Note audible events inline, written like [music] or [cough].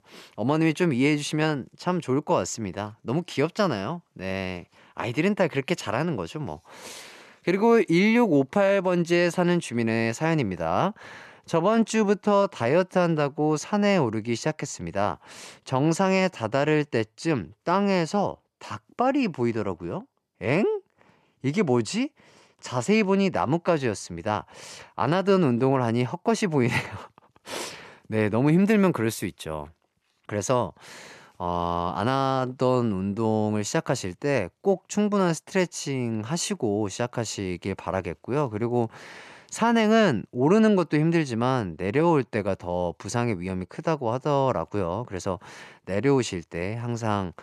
어머님이 좀 이해해 주시면 참 좋을 것 같습니다. 너무 귀엽잖아요. 네. 아이들은 다 그렇게 잘하는 거죠, 뭐. 그리고 1658번지에 사는 주민의 사연입니다. 저번 주부터 다이어트 한다고 산에 오르기 시작했습니다. 정상에 다다를 때쯤 땅에서 닭발이 보이더라고요. 엥? 이게 뭐지? 자세히 보니 나뭇가지였습니다. 안 하던 운동을 하니 헛것이 보이네요. [laughs] 네, 너무 힘들면 그럴 수 있죠. 그래서 어, 안 하던 운동을 시작하실 때꼭 충분한 스트레칭 하시고 시작하시길 바라겠고요. 그리고 산행은 오르는 것도 힘들지만 내려올 때가 더 부상의 위험이 크다고 하더라고요. 그래서 내려오실 때 항상